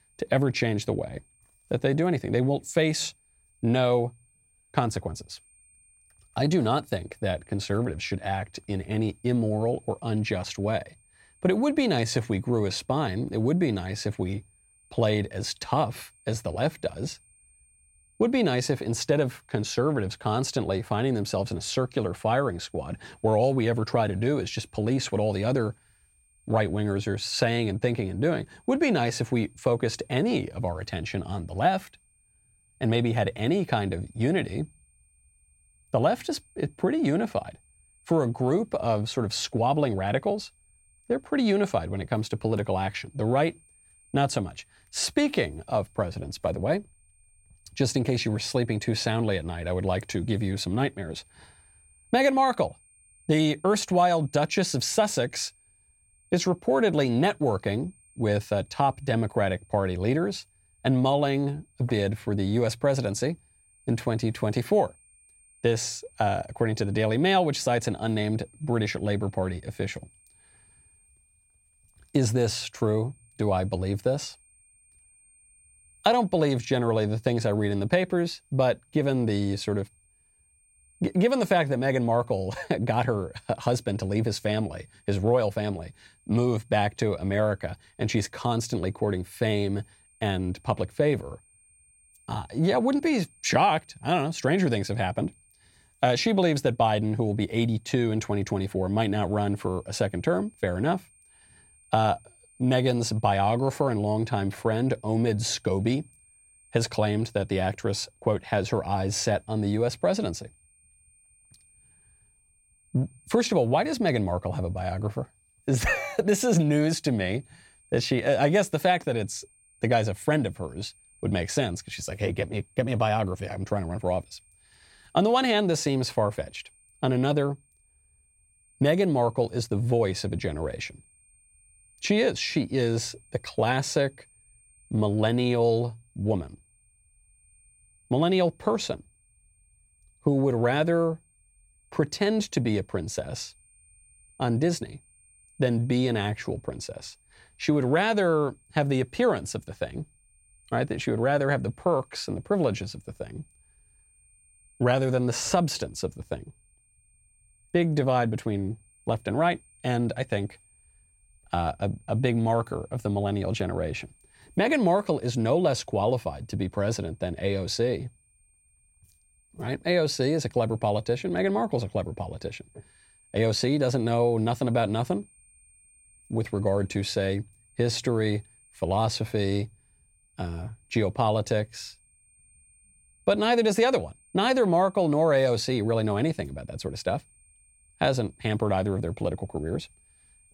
to ever change the way that they do anything they won't face no consequences i do not think that conservatives should act in any immoral or unjust way but it would be nice if we grew a spine it would be nice if we played as tough as the left does it would be nice if instead of conservatives constantly finding themselves in a circular firing squad where all we ever try to do is just police what all the other. Right wingers are saying and thinking and doing. Would be nice if we focused any of our attention on the left and maybe had any kind of unity. The left is pretty unified. For a group of sort of squabbling radicals, they're pretty unified when it comes to political action. The right, not so much. Speaking of presidents, by the way, just in case you were sleeping too soundly at night, I would like to give you some nightmares. Meghan Markle, the erstwhile Duchess of Sussex. Is reportedly networking with uh, top Democratic Party leaders and mulling a bid for the U.S. presidency in 2024. This, uh, according to the Daily Mail, which cites an unnamed British Labor Party official. Is this true? Do I believe this? I don't believe generally the things I read in the papers, but given the sort of Given the fact that Meghan Markle got her husband to leave his family, his royal family, move back to America, and she's constantly courting fame and public favor, uh, yeah, wouldn't be shocked. I don't know. Stranger things have happened. Uh, she believes that Biden, who will be 82 in 2024, might not run for a second term. Fair enough. Uh, Meghan's biographer and longtime friend Omid Scobie has claimed that the actress quote has her eyes set on the U.S. presidency. First of all, why does Meghan Markle have a biographer? Is that, this is news to me. She, I guess the fact that it's the guy's a friend of hers would make sense because she's like, hey, get me, get me a biography. I'm trying to run for office. On the one hand, this seems far-fetched. On another, Meghan Markle is the voice of a generation. She is. She is the classic millennial woman. Millennial person who would rather. Pretend to be a princess on Disney than be an actual princess. She would rather have the appearance of the thing, right? That she would rather have the perks and the privileges of the thing rather than the substance of the thing. Big divide between left and right, and I think uh, a, a big marker of the millennial generation. Meghan Markle is no less qualified to be president than AOC right aoc is a clever politician meghan markle is a clever politician aoc doesn't know nothing about nothing with regard to say history philosophy uh, geopolitics but neither does the other one neither markle nor aoc really know anything about that sort of stuff hasn't hampered either of their political careers